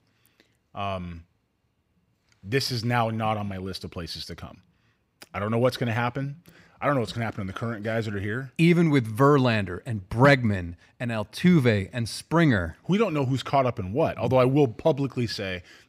um this is now not on my list of places to come. I don't know what's gonna happen. I don't know what's gonna happen on the current guys that are here. Even with Verlander and Bregman and Altuve and Springer. We don't know who's caught up in what, although I will publicly say